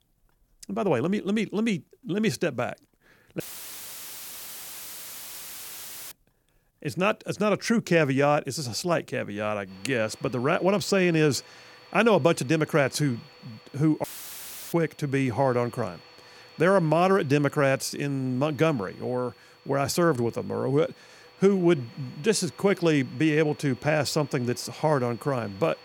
And by the way, let me let me let me let me step back. Let It's not it's not a true caveat, it's just a slight caveat, I guess, but the what I'm saying is I know a bunch of Democrats who, who quick to be hard on crime. There are moderate Democrats in Montgomery, or where I served with them, or who would just as quickly be able to pass something that's hard on crime. But